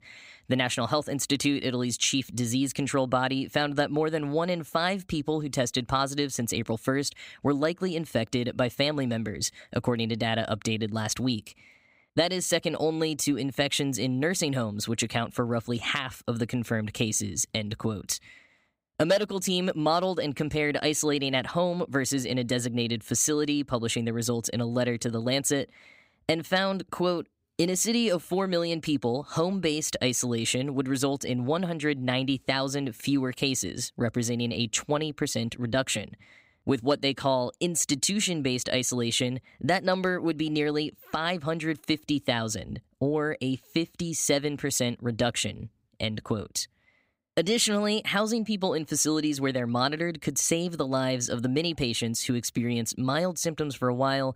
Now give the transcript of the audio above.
The National Health Institute, Italy's chief disease control body, found that more than one in five people who tested positive since April 1st were likely infected by family members, according to data updated last week. That is second only to infections in nursing homes, which account for roughly half of the confirmed cases. End quote. A medical team modeled and compared isolating at home versus in a designated facility, publishing the results in a letter to The Lancet, and found, quote, In a city of 4 million people, home based isolation would result in 190,000 fewer cases, representing a 20% reduction. With what they call institution based isolation, that number would be nearly 550,000, or a 57% reduction, end quote. Additionally, housing people in facilities where they're monitored could save the lives of the many patients who experience mild symptoms for a while